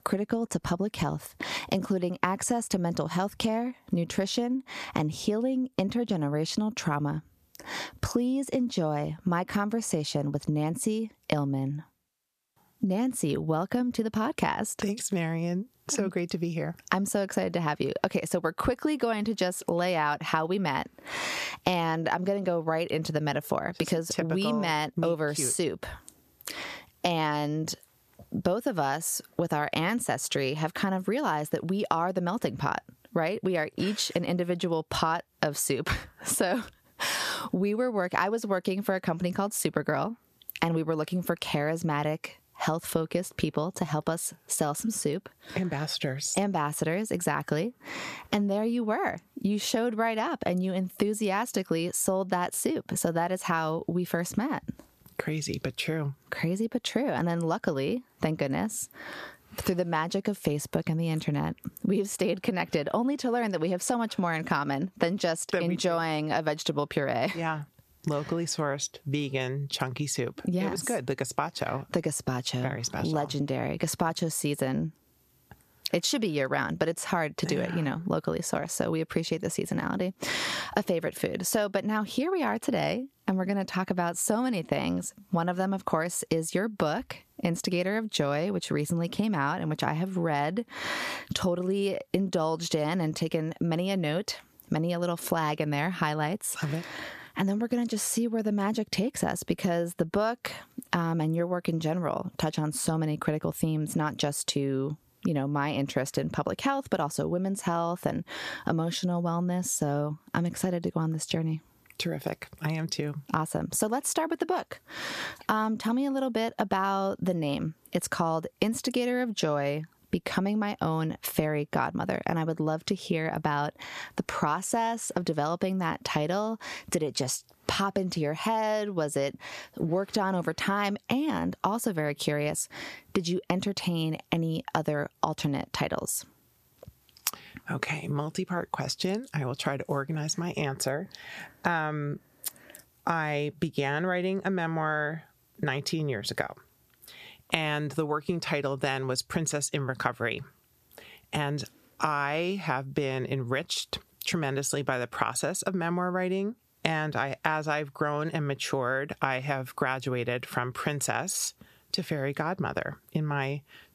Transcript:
critical to public health, including access to mental health care, nutrition, and healing intergenerational trauma. Please enjoy my conversation with Nancy Illman. Nancy, welcome to the podcast. Thanks, Marion. So great to be here. I'm so excited to have you. Okay, so we're quickly going to just lay out how we met and I'm going to go right into the metaphor just because we met over cute. soup. And both of us with our ancestry have kind of realized that we are the melting pot, right? We are each an individual pot of soup. So we were work I was working for a company called Supergirl and we were looking for charismatic, health-focused people to help us sell some soup. Ambassadors. Ambassadors, exactly. And there you were. You showed right up and you enthusiastically sold that soup. So that is how we first met. Crazy but true. Crazy but true. And then luckily, thank goodness, through the magic of Facebook and the internet, we have stayed connected, only to learn that we have so much more in common than just enjoying do. a vegetable puree. Yeah. Locally sourced, vegan, chunky soup. Yes. It was good. The gazpacho. The gazpacho. Very special. Legendary. Gazpacho season it should be year-round but it's hard to do yeah. it you know locally sourced so we appreciate the seasonality a favorite food so but now here we are today and we're going to talk about so many things one of them of course is your book instigator of joy which recently came out and which i have read totally indulged in and taken many a note many a little flag in there highlights and then we're going to just see where the magic takes us because the book um, and your work in general touch on so many critical themes not just to You know, my interest in public health, but also women's health and emotional wellness. So I'm excited to go on this journey. Terrific. I am too. Awesome. So let's start with the book. Um, Tell me a little bit about the name. It's called Instigator of Joy Becoming My Own Fairy Godmother. And I would love to hear about the process of developing that title. Did it just pop into your head? Was it worked on over time? And also, very curious. Did you entertain any other alternate titles? Okay, multi-part question. I will try to organize my answer. Um, I began writing a memoir 19 years ago, and the working title then was Princess in Recovery. And I have been enriched tremendously by the process of memoir writing. And I, as I've grown and matured, I have graduated from Princess. To fairy godmother in my